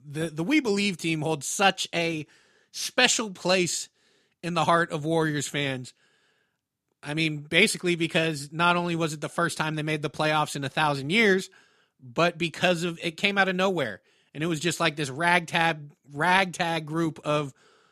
The the We Believe team holds such a special place in the heart of Warriors fans. I mean, basically because not only was it the first time they made the playoffs in a thousand years, but because of it came out of nowhere and it was just like this ragtag ragtag group of